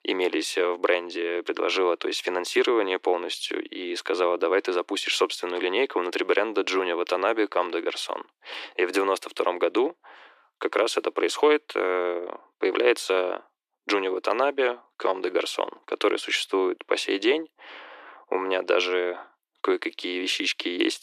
имелись в бренде, предложила, то есть, финансирование полностью и сказала, давай ты запустишь собственную линейку внутри бренда Джуни Ватанаби Камда Гарсон. И в 92 году как раз это происходит, э, появляется... Джуни Ватанаби, Кам де Гарсон, которые существуют по сей день. У меня даже кое-какие вещички